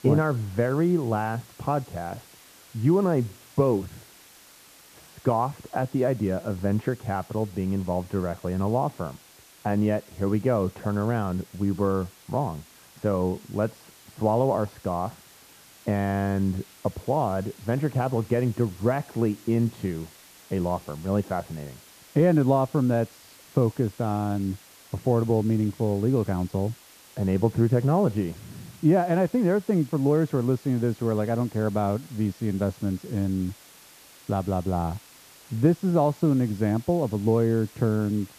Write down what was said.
in our very last podcast, you and I both scoffed at the idea of venture capital being involved directly in a law firm. And yet, here we go turn around, we were wrong. So let's swallow our scoff and applaud venture capital getting directly into a law firm. Really fascinating. And a law firm that's focused on affordable, meaningful legal counsel. Enabled through technology. Yeah. And I think the other thing for lawyers who are listening to this, who are like, I don't care about VC investments in blah, blah, blah. This is also an example of a lawyer turned